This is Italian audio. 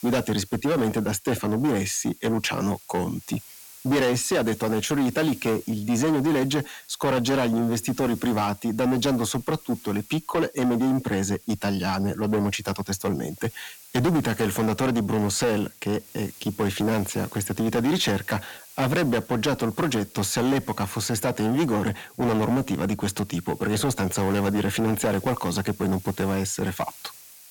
guidate rispettivamente da Stefano Biressi e Luciano Conti. Biressi ha detto a Nature Italy che il disegno di legge scoraggerà gli investitori privati, danneggiando soprattutto le piccole e medie imprese italiane, lo abbiamo citato testualmente, e dubita che il fondatore di Bruno Sell, che è chi poi finanzia questa attività di ricerca, avrebbe appoggiato il progetto se all'epoca fosse stata in vigore una normativa di questo tipo, perché in sostanza voleva dire finanziare qualcosa che poi non poteva essere fatto.